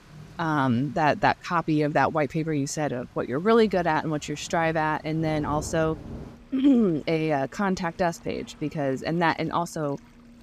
um, that that copy of that white paper you said of what you're really good at and what you strive at, and then also a uh, contact us page because and that and also